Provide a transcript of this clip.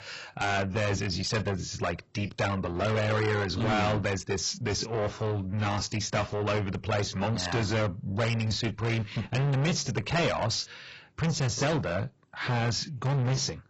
Uh, there's, as you said, there's like deep down below area as well. Mm. There's this this awful nasty stuff all over the place. Monsters yeah. are reigning supreme. and in the midst of the chaos, Princess Zelda has gone missing,